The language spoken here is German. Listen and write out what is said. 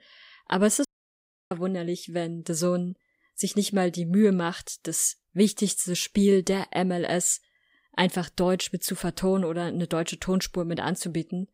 Aber es ist verwunderlich, wenn der Sohn sich nicht mal die Mühe macht, das wichtigste Spiel der MLS einfach Deutsch mit zu vertonen oder eine deutsche Tonspur mit anzubieten.